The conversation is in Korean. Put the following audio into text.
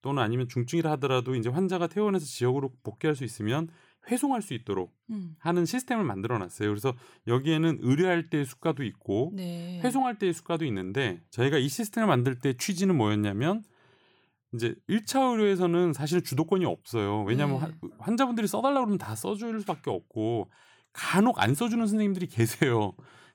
아니면 중증이라 하더라도 이제 환자가 퇴원해서 지역으로 복귀할 수 있으면. 회송할 수 있도록 음. 하는 시스템을 만들어놨어요. 그래서 여기에는 의뢰할 때의 숫가도 있고 네. 회송할 때의 숫가도 있는데 저희가 이 시스템을 만들 때 취지는 뭐였냐면 이제 1차 의료에서는 사실은 주도권이 없어요. 왜냐하면 네. 환자분들이 써달라고 하면 다 써줄 수밖에 없고 간혹 안 써주는 선생님들이 계세요.